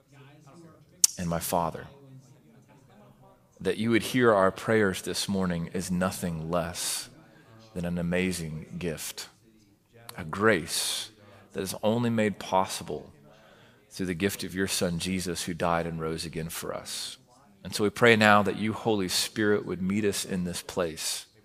and my father. That you would hear our prayers this morning is nothing less than an amazing gift, a grace that is only made possible through the gift of your Son Jesus, who died and rose again for us. And so we pray now that you, Holy Spirit, would meet us in this place